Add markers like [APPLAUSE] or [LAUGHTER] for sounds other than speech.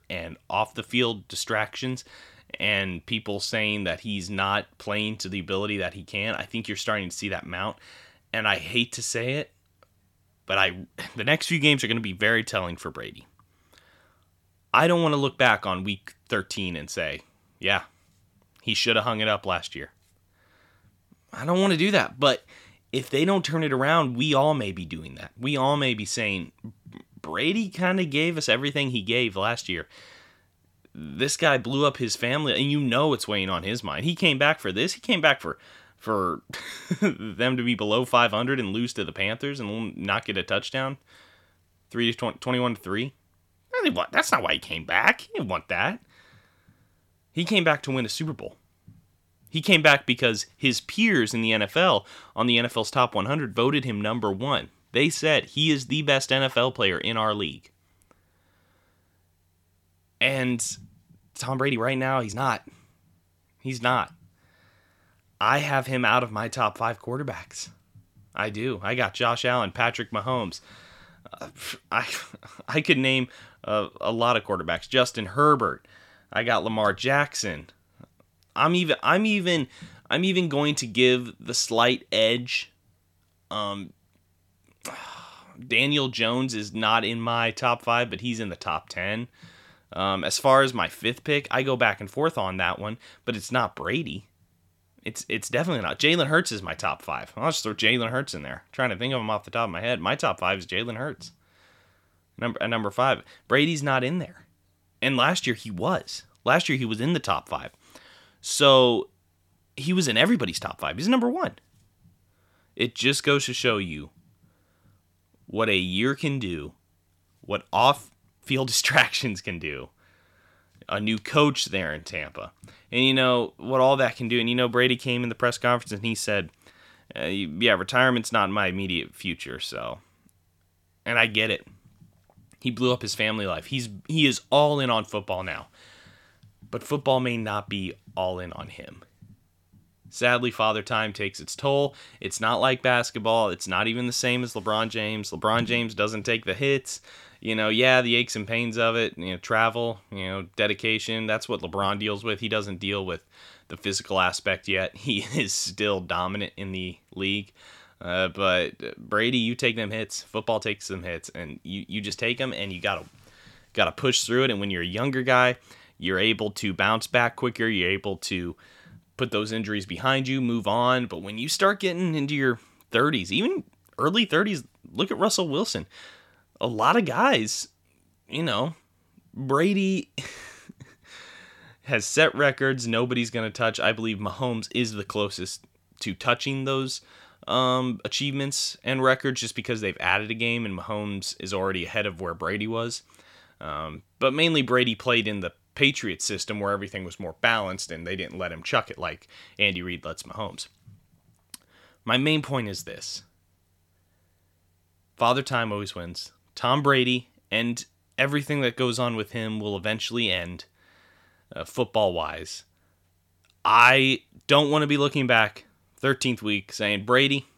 and off the field distractions and people saying that he's not playing to the ability that he can i think you're starting to see that mount and i hate to say it but i the next few games are going to be very telling for brady i don't want to look back on week 13 and say yeah he should have hung it up last year i don't want to do that but if they don't turn it around, we all may be doing that. We all may be saying, "Brady kind of gave us everything he gave last year." This guy blew up his family, and you know it's weighing on his mind. He came back for this. He came back for, for [LAUGHS] them to be below 500 and lose to the Panthers and not get a touchdown, three to 20, twenty-one to three. That's not why he came back. He didn't want that. He came back to win a Super Bowl. He came back because his peers in the NFL, on the NFL's top 100, voted him number one. They said he is the best NFL player in our league. And Tom Brady, right now, he's not. He's not. I have him out of my top five quarterbacks. I do. I got Josh Allen, Patrick Mahomes. I, I could name a, a lot of quarterbacks Justin Herbert. I got Lamar Jackson. 'm even I'm even I'm even going to give the slight edge um, Daniel Jones is not in my top five but he's in the top ten um, as far as my fifth pick I go back and forth on that one but it's not Brady it's it's definitely not Jalen hurts is my top five I'll just throw Jalen hurts in there I'm trying to think of him off the top of my head my top five is Jalen hurts number number five Brady's not in there and last year he was last year he was in the top five so he was in everybody's top 5. He's number 1. It just goes to show you what a year can do, what off-field distractions can do. A new coach there in Tampa. And you know what all that can do and you know Brady came in the press conference and he said yeah, retirement's not in my immediate future, so and I get it. He blew up his family life. He's he is all in on football now. But football may not be all in on him. Sadly, father time takes its toll. It's not like basketball. It's not even the same as LeBron James. LeBron James doesn't take the hits. You know, yeah, the aches and pains of it, you know, travel, you know, dedication. That's what LeBron deals with. He doesn't deal with the physical aspect yet. He is still dominant in the league. Uh, but Brady, you take them hits. Football takes some hits. And you, you just take them, and you gotta, gotta push through it. And when you're a younger guy... You're able to bounce back quicker. You're able to put those injuries behind you, move on. But when you start getting into your 30s, even early 30s, look at Russell Wilson. A lot of guys, you know, Brady [LAUGHS] has set records. Nobody's going to touch. I believe Mahomes is the closest to touching those um, achievements and records just because they've added a game and Mahomes is already ahead of where Brady was. Um, but mainly, Brady played in the Patriot system where everything was more balanced and they didn't let him chuck it like Andy Reid lets Mahomes. My main point is this Father Time always wins. Tom Brady and everything that goes on with him will eventually end uh, football wise. I don't want to be looking back 13th week saying, Brady,